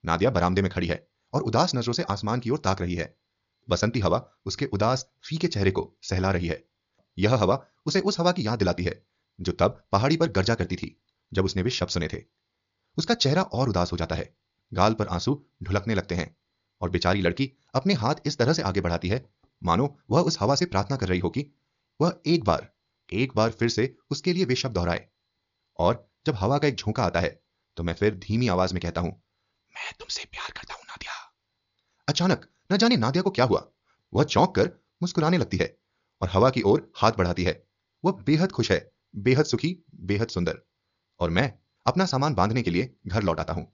नादिया बरामदे में खड़ी है और उदास नजरों से आसमान की ओर ताक रही है बसंती हवा उसके उदास फीके चेहरे को सहला रही है यह हवा उसे उस हवा की याद दिलाती है जो तब पहाड़ी पर गर्जा करती थी जब उसने वे शब्द सुने थे उसका चेहरा और उदास हो जाता है गाल पर आंसू ढुलकने लगते हैं और बेचारी लड़की अपने हाथ इस तरह से आगे बढ़ाती है मानो वह उस हवा से प्रार्थना कर रही हो कि वह एक बार एक बार फिर से उसके लिए वे शब्द दोहराए और जब हवा का एक झोंका आता है तो मैं फिर धीमी आवाज में कहता हूं मैं तुमसे प्यार करता हूं नादिया अचानक न ना जाने नादिया को क्या हुआ वह चौंक कर मुस्कुराने लगती है और हवा की ओर हाथ बढ़ाती है वह बेहद खुश है बेहद सुखी बेहद सुंदर और मैं अपना सामान बांधने के लिए घर लौट आता हूं